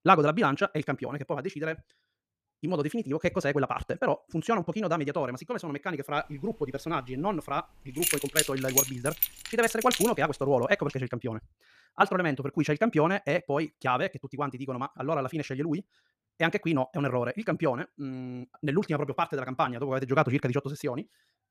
l'ago della bilancia è il campione che poi va a decidere in modo definitivo che cos'è quella parte però funziona un pochino da mediatore ma siccome sono meccaniche fra il gruppo di personaggi e non fra il gruppo compreso il world builder ci deve essere qualcuno che ha questo ruolo. Ecco perché c'è il campione. Altro elemento per cui c'è il campione è poi chiave, che tutti quanti dicono: Ma allora alla fine sceglie lui? E anche qui no, è un errore. Il campione: mh, nell'ultima proprio parte della campagna, dopo che avete giocato circa 18 sessioni,